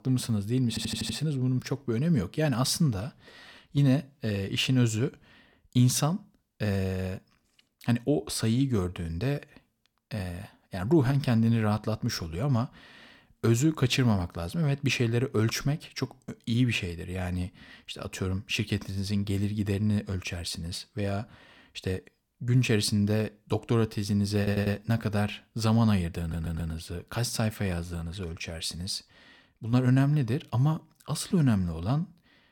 mısınız değil misiniz? Bunun çok bir önemi yok. Yani aslında yine e, işin özü insan e, hani o sayıyı gördüğünde e, yani ruhen kendini rahatlatmış oluyor ama özü kaçırmamak lazım. Evet, bir şeyleri ölçmek çok iyi bir şeydir. Yani işte atıyorum şirketinizin gelir giderini ölçersiniz veya işte gün içerisinde doktora tezinize ne kadar zaman ayırdığınızı, kaç sayfa yazdığınızı ölçersiniz. Bunlar önemlidir ama asıl önemli olan